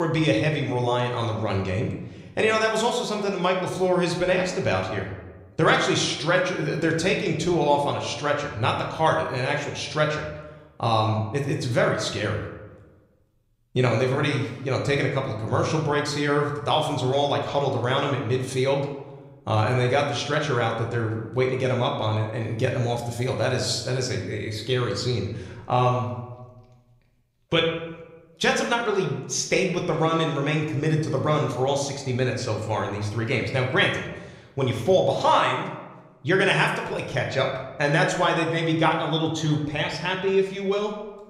be a heavy reliant on the run game and you know that was also something that Michael lefleur has been asked about here they're actually stretcher they're taking two off on a stretcher not the cart an actual stretcher um it, it's very scary you know, and they've already you know taken a couple of commercial breaks here. The Dolphins are all like huddled around them at midfield, uh, and they got the stretcher out that they're waiting to get him up on and, and getting him off the field. That is that is a, a scary scene. Um, but Jets have not really stayed with the run and remained committed to the run for all 60 minutes so far in these three games. Now, granted, when you fall behind, you're going to have to play catch up, and that's why they've maybe gotten a little too pass happy, if you will.